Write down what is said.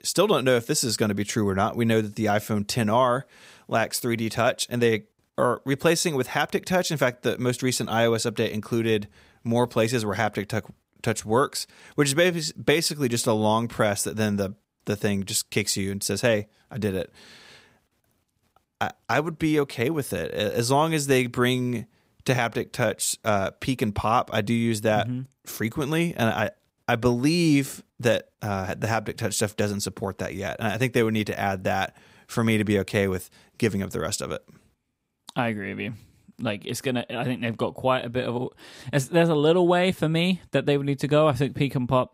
still don't know if this is going to be true or not we know that the iphone 10r lacks 3d touch and they or replacing with haptic touch. In fact, the most recent iOS update included more places where haptic t- touch works, which is ba- basically just a long press that then the the thing just kicks you and says, Hey, I did it. I, I would be okay with it. As long as they bring to haptic touch uh, peak and pop, I do use that mm-hmm. frequently. And I, I believe that uh, the haptic touch stuff doesn't support that yet. And I think they would need to add that for me to be okay with giving up the rest of it i agree with you like it's gonna i think they've got quite a bit of a it's, there's a little way for me that they would need to go i think peek and pop